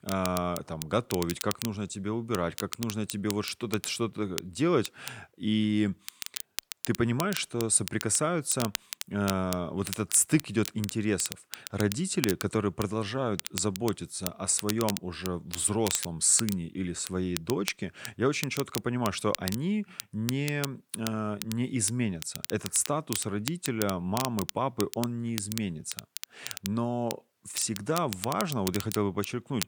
э, там готовить как нужно тебе убирать как нужно тебе вот что- то что-то делать и ты понимаешь, что соприкасаются э, вот этот стык идет интересов родители, которые продолжают заботиться о своем уже взрослом сыне или своей дочке, я очень четко понимаю, что они не э, не изменятся этот статус родителя мамы папы он не изменится но всегда важно вот я хотел бы